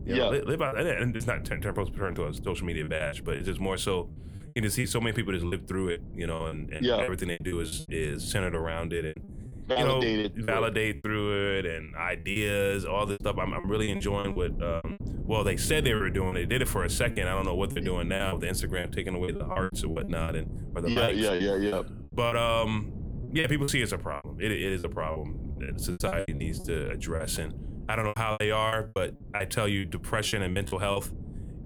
You know, yeah, live by, and it's not turn post t- turn to a social media bash, but it's just more so you can see so many people just live through it, you know, and and yeah. everything they do is is centered around it and you know it through. validate through it and ideas, all this stuff. I'm, I'm really enjoying what. Um, well, they said they were doing, it. they did it for a second. I don't know what they're yeah. doing now. The Instagram taking away the hearts or whatnot and or the yeah mics. yeah yeah yeah. But um, yeah, people see it's a problem. it, it is a problem that society needs to address and i don't know how they are but i tell you depression and mental health